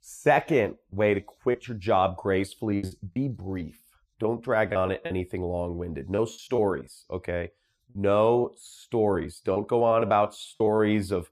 Second way to quit your job gracefully is be brief. Don't drag on it anything long winded. No stories, okay? No stories. Don't go on about stories of